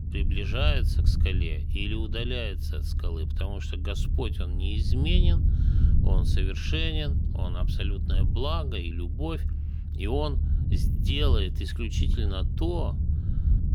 приближается к скале или удаляется от скалы, потому что Господь, он неизменен, он совершенен, он абсолютное благо и любовь, и он сделает исключительно то,